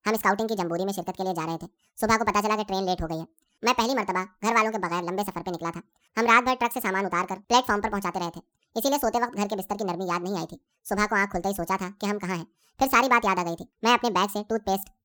ہم اسکاؤٹنگ کی جمبوری میں شرکت کے لیے جا رہے تھے صبح کو پتا چلا کہ ٹرین لیٹ ہو گئی ہے میں پہلی مرتبہ گھر والوں کے بغیر لمبے سفر پہ نکلا تھا ہم رات بھر ٹرک سے سامان اتار کر پلیٹ فارم پر پہنچاتے رہے تھے اسی لیے سوتے وقت گھر کے بستر کی نرمی یاد نہیں آئی تھی صبح کو آنکھ کھلتے ہی سوچا تھا کہ ہم کہاں ہیں پھر ساری بات یاد آ گئی تھی میں اپنے بیگ سے ٹوتھ پیسٹ